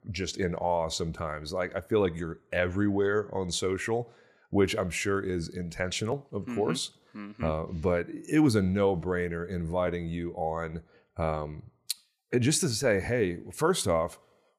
just in awe sometimes. Like I feel like you're everywhere on social, which I'm sure is intentional, of mm-hmm. course. Mm-hmm. Uh, but it was a no brainer inviting you on. Um, and just to say, hey, first off,